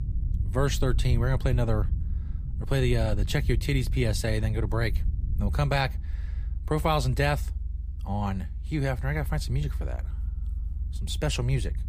verse thirteen. We're gonna play another, or play the uh the check your titties PSA. Then go to break. Then we'll come back. Profiles and Death on Hugh Hefner. I gotta find some music for that, some special music